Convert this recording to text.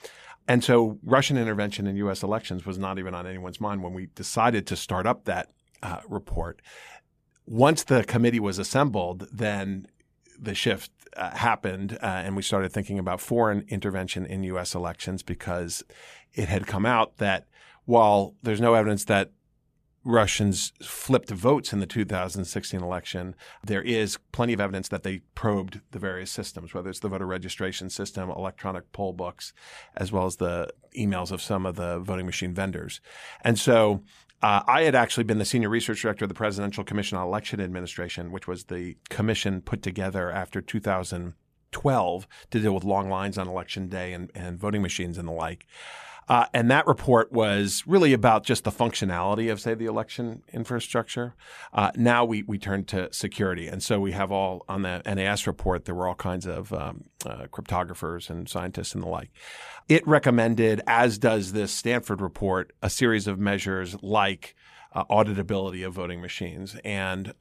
and so russian intervention in us elections was not even on anyone's mind when we decided to start up that uh, report once the committee was assembled then the shift uh, happened uh, and we started thinking about foreign intervention in us elections because it had come out that while there's no evidence that russians flipped votes in the 2016 election. there is plenty of evidence that they probed the various systems, whether it's the voter registration system, electronic poll books, as well as the emails of some of the voting machine vendors. and so uh, i had actually been the senior research director of the presidential commission on election administration, which was the commission put together after 2012 to deal with long lines on election day and, and voting machines and the like. Uh, and that report was really about just the functionality of, say, the election infrastructure. Uh, now we, we turn to security. And so we have all on the NAS report, there were all kinds of, um, uh, cryptographers and scientists and the like. It recommended, as does this Stanford report, a series of measures like, uh, auditability of voting machines and